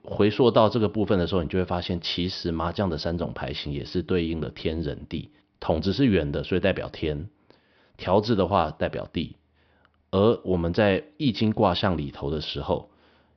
回溯到这个部分的时候，你就会发现，其实麻将的三种牌型也是对应的天人地。筒子是圆的，所以代表天；条子的话代表地。而我们在《易经挂》卦象里头的时候